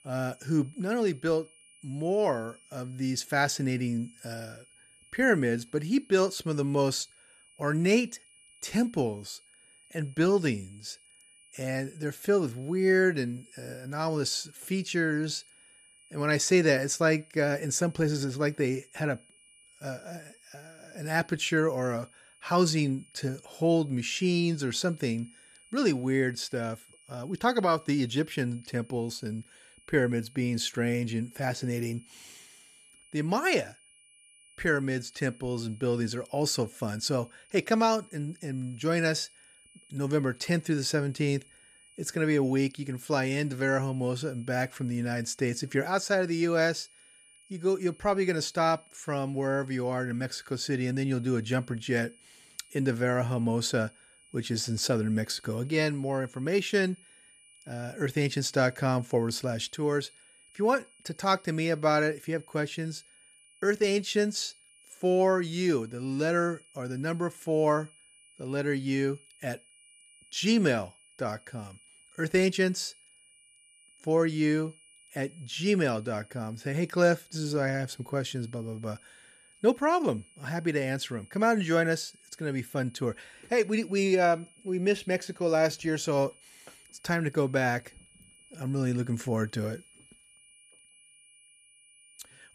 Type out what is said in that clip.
who not only built more of these fascinating uh, pyramids, but he built some of the most ornate temples and buildings. And they're filled with weird and uh, anomalous features. And when I say that, it's like uh, in some places, it's like they had a uh, uh, an aperture or a housing to hold machines or something really weird stuff uh, we talk about the egyptian temples and pyramids being strange and fascinating the maya pyramids temples and buildings are also fun so hey come out and, and join us november 10th through the 17th it's going to be a week you can fly in to verahomosa and back from the united states if you're outside of the us you go, you're probably going to stop from wherever you are in mexico city and then you'll do a jumper jet into verahermosa which is in southern mexico again more information uh, earthancients.com forward slash tours if you want to talk to me about it if you have questions earthancients for you the letter or the number four, the letter u at gmail.com earthancients for you at gmail.com. Say, hey Cliff, this is I have some questions, blah blah blah. No problem. I'm happy to answer them. Come out and join us. It's going to be a fun tour. Hey we we um, we missed Mexico last year, so it's time to go back. I'm really looking forward to it.